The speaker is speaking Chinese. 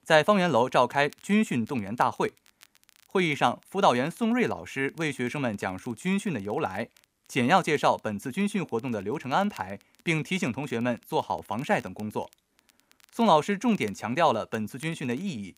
在方圆楼召开军训动员大会。会议上，辅导员宋瑞老师为学生们讲述军训的由来，简要介绍本次军训活动的流程安排，并提醒同学们做好防晒等工作。宋老师重点强调了本次军训的意义